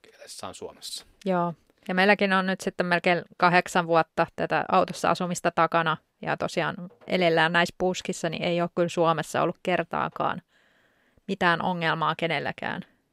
Suomessa. Joo. Ja meilläkin on nyt sitten melkein kahdeksan vuotta tätä autossa asumista takana. Ja tosiaan elellään näissä puskissa, niin ei ole kyllä Suomessa ollut kertaakaan mitään ongelmaa kenelläkään